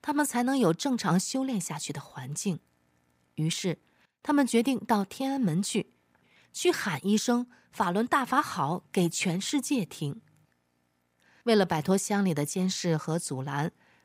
他们才能有正常修炼下去的环境。于是，他们决定到天安门去，去喊一声“法轮大法好”给全世界听。为了摆脱乡里的监视和阻拦，